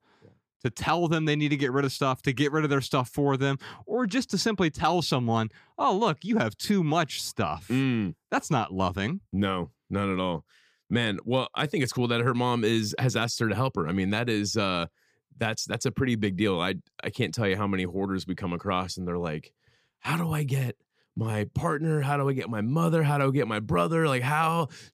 To tell them they need to get rid of stuff, to get rid of their stuff for them, or just to simply tell someone, oh, look, you have too much stuff. Mm. That's not loving. No, not at all. Man, well, I think it's cool that her mom is has asked her to help her. I mean, that is uh, that's that's a pretty big deal. I I can't tell you how many hoarders we come across and they're like, How do I get my partner? How do I get my mother? How do I get my brother? Like, how